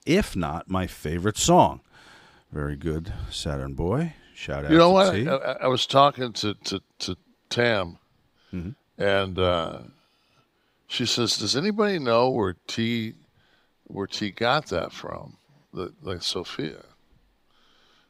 if not my favorite song. Very good, Saturn Boy. Shout out. to You know to what? T. I, I, I was talking to to, to Tam, mm-hmm. and uh, she says, "Does anybody know where T?" Where T got that from, the, like Sophia.